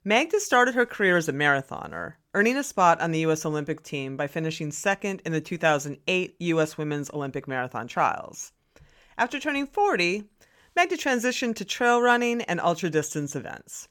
Magda started her career as a marathoner, earning a spot on the U.S. Olympic team by finishing second in the 2008 U.S. Women's Olympic Marathon Trials. After turning 40, Meg to transition to trail running and ultra distance events.